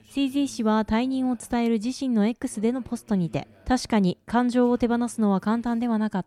CZ 氏は退任を伝える自身の X でのポストにて、確かに感情を手放すのは簡単ではなか